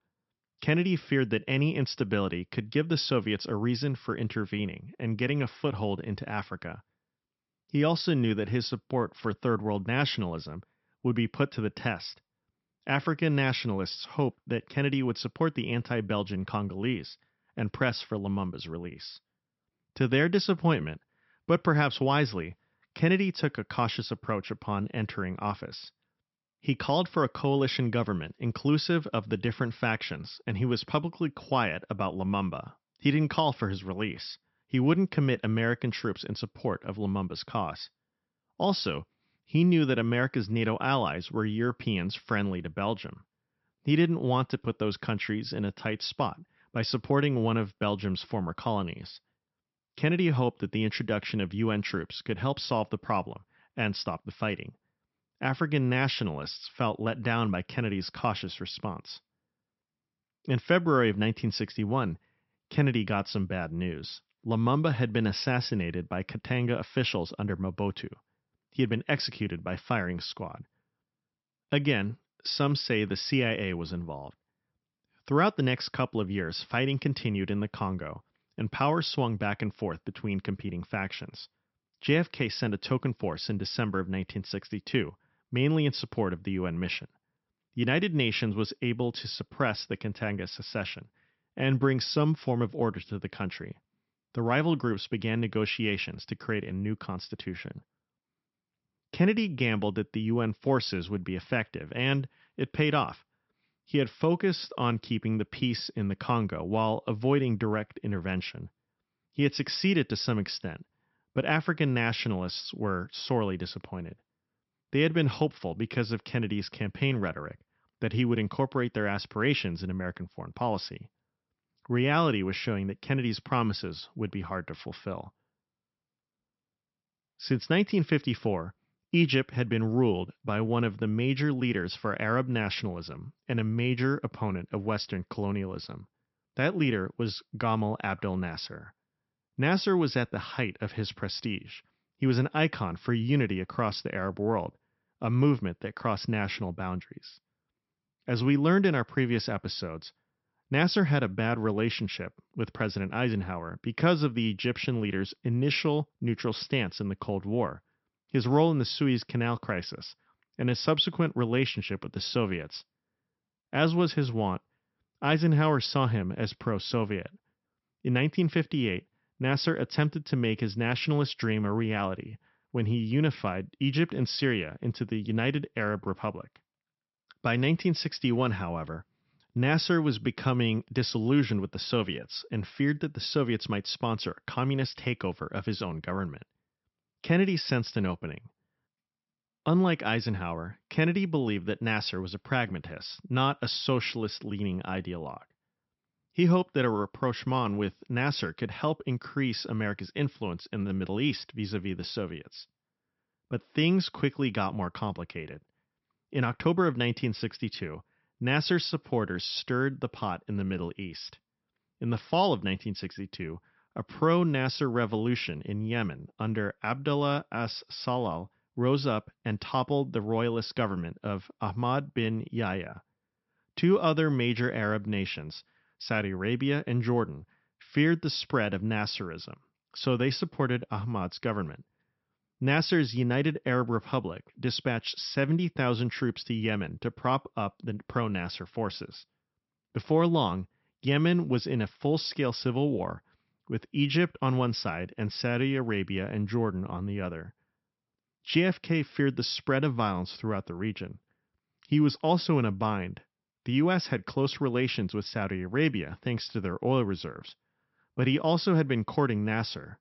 Kennedy feared that any instability could give the Soviets a reason for intervening and getting a foothold into Africa. He also knew that his support for Third World nationalism would be put to the test. African nationalists hoped that Kennedy would support the anti Belgian Congolese and press for Lumumba's release. To their disappointment, but perhaps wisely, Kennedy took a cautious approach upon entering office. He called for a coalition government inclusive of the different factions, and he was publicly quiet about Lumumba. He didn't call for his release. He wouldn't commit American troops in support of Lumumba's cause. Also, he knew that America's NATO allies were Europeans friendly to Belgium. He didn't want to put those countries in a tight spot by supporting one of Belgium's former colonies. Kennedy hoped that the introduction of UN troops could help solve the problem and stop the fighting. African nationalists felt let down by Kennedy's cautious response. In February of 1961, Kennedy got some bad news. Lumumba had been assassinated by Katanga officials under Mobutu. He had been executed by firing squad. Again, some say the CIA was involved. Throughout the next couple of years, fighting continued in the Congo and power swung back and forth between competing factions. JFK sent a token force in December of 1962 mainly in support of the UN mission. The United Nations was able to suppress the Katanga secession and bring some form of order to the country. The rival groups began negotiations to create a new constitution. Kennedy gambled that the UN forces would be effective and it paid off. He had focused on keeping the peace in the Congo while avoiding direct intervention. He had succeeded to some extent, but African nationalists were sorely disappointed. They had been hopeful because of Kennedy's campaign rhetoric that he would incorporate their aspirations in American foreign policy. Reality was showing that Kennedy's promises would be hard to fulfill. Since 1954, Egypt had been ruled by one of the major leaders for Arab nationalism and a major opponent of Western colonialism. That leader was Gamal Abdel Nasser. Nasser was at the height of his prestige. He was an icon for unity across the Arab world, a movement that crossed national boundaries. As we learned in our previous episodes, Nasser had a bad relationship with President Eisenhower because of the Egyptian leader's initial neutral stance in the Cold War, his role in the Suez Canal crisis, and his subsequent relationship with the Soviets. As was his wont, Eisenhower saw him as pro Soviet. In 1958, Nasser attempted to make his nationalist dream a reality when he unified Egypt and Syria into the United Arab Republic. By 1961, however, Nasser was becoming disillusioned with the Soviets and feared that the Soviets might sponsor a communist takeover of his own government. Kennedy sensed an opening. Unlike Eisenhower, Kennedy believed that Nasser was a pragmatist, not a socialist leaning ideologue. He hoped that a rapprochement with Nasser could help increase America's influence in the Middle East vis-à-vis the Soviets. But things quickly got more complicated. In October of 1962, Nasser's supporters stirred the pot in the Middle East. In the fall of 1962, a pro-Nasser revolution in Yemen under Abdullah as-Salal rose up and toppled the royalist government of Ahmad bin Yahya. Two other major Arab nations... Saudi Arabia and Jordan feared the spread of Nasserism, so they supported Ahmad's government. Nasser's United Arab Republic dispatched 70,000 troops to Yemen to prop up the pro Nasser forces. Before long, Yemen was in a full scale civil war, with Egypt on one side and Saudi Arabia and Jordan on the other. JFK feared the spread of violence throughout the region. He was also in a bind. The U.S. had close relations with Saudi Arabia thanks to their oil reserves, but he also had been courting Nasser.